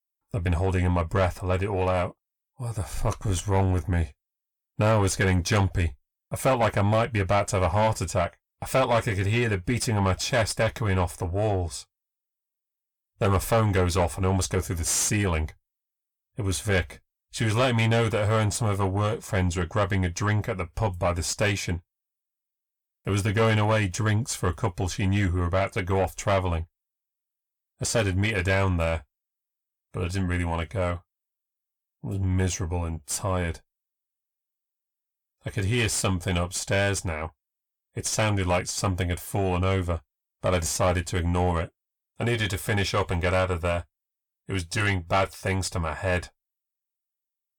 I'd been holding in my breath, I let it all out. What the fuck was wrong with me? Now I was getting jumpy. I felt like I might be about to have a heart attack. I felt like I could hear the beating of my chest echoing off the walls. Then my phone goes off and I almost go through the ceiling. It was Vic. She was letting me know that her and some of her work friends were grabbing a drink at the pub by the station. It was the going away drinks for a couple she knew who were about to go off travelling. I said I'd meet her down there, but I didn't really want to go. I was miserable and tired. I could hear something upstairs now. It sounded like something had fallen over, but I decided to ignore it. I needed to finish up and get out of there. It was doing bad things to my head.